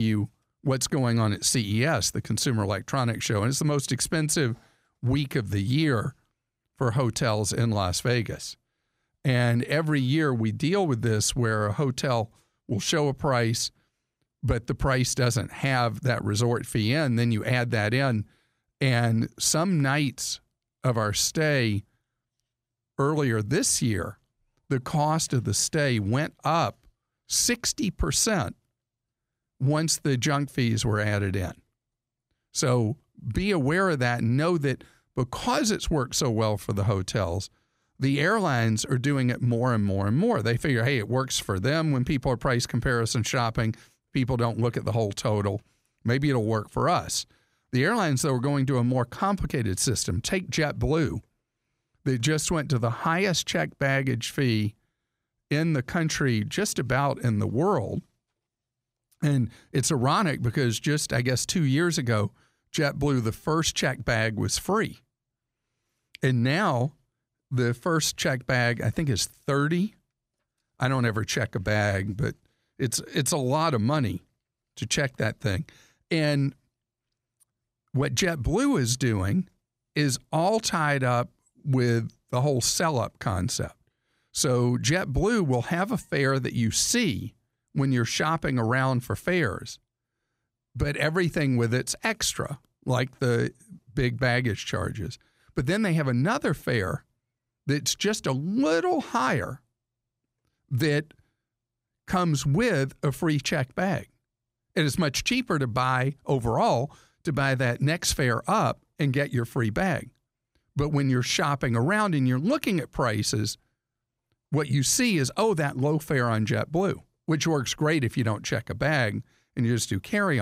you what's going on at CES, the Consumer Electronics Show. And it's the most expensive week of the year for hotels in Las Vegas. And every year we deal with this where a hotel will show a price. But the price doesn't have that resort fee in, then you add that in. And some nights of our stay earlier this year, the cost of the stay went up 60% once the junk fees were added in. So be aware of that and know that because it's worked so well for the hotels, the airlines are doing it more and more and more. They figure, hey, it works for them when people are price comparison shopping people don't look at the whole total maybe it'll work for us the airlines that were going to a more complicated system take jetblue they just went to the highest check baggage fee in the country just about in the world and it's ironic because just i guess two years ago jetblue the first check bag was free and now the first check bag i think is 30 i don't ever check a bag but it's, it's a lot of money to check that thing. And what JetBlue is doing is all tied up with the whole sell up concept. So JetBlue will have a fare that you see when you're shopping around for fares, but everything with its extra, like the big baggage charges. But then they have another fare that's just a little higher that. Comes with a free check bag. And it's much cheaper to buy overall to buy that next fare up and get your free bag. But when you're shopping around and you're looking at prices, what you see is, oh, that low fare on JetBlue, which works great if you don't check a bag and you just do carry